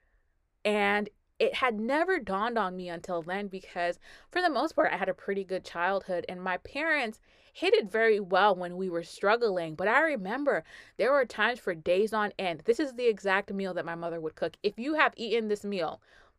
and it had never dawned on me until then because, for the most part, I had a pretty good childhood and my parents hit it very well when we were struggling. But I remember there were times for days on end. This is the exact meal that my mother would cook. If you have eaten this meal,